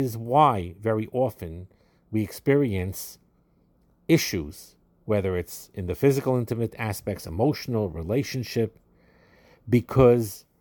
why very often we experience issues, whether it's in the physical, intimate aspects, emotional, relationship, because